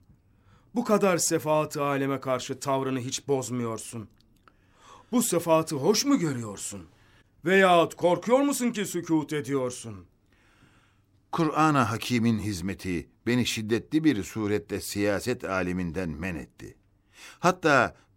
bu kadar sefatı aleme karşı tavrını hiç bozmuyorsun. Bu sefatı hoş mu görüyorsun? Veyahut korkuyor musun ki sükut ediyorsun? Kur'an'a hakimin hizmeti beni şiddetli bir surette siyaset aleminden men etti. Hatta